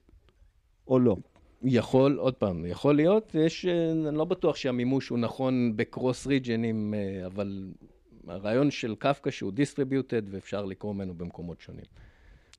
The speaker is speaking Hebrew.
או לא? יכול, עוד פעם, יכול להיות. יש, אני לא בטוח שהמימוש הוא נכון בקרוס ריג'נים, אבל הרעיון של קפקא שהוא דיסטריביוטד, ואפשר לקרוא ממנו במקומות שונים.